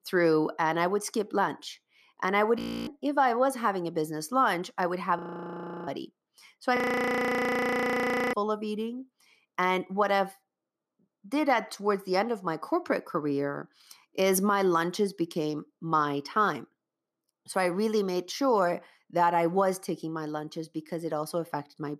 through and i would skip lunch and i would if i was having a business lunch i would have somebody so mindful of eating and what i've did at towards the end of my corporate career is my lunches became my time so, I really made sure that I was taking my lunches because it also affected my